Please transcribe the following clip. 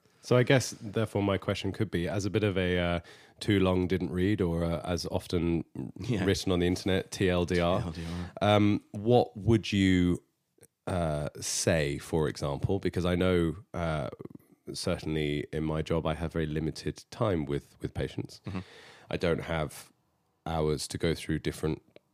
So, I guess, therefore, my question could be as a bit of a uh, too long didn't read, or uh, as often yeah. written on the internet, TLDR, TLDR. Um, what would you uh, say, for example? Because I know uh, certainly in my job, I have very limited time with, with patients, mm-hmm. I don't have hours to go through different